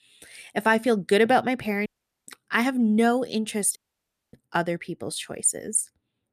If I feel good about my parenting, I have no interest judging other people's choices.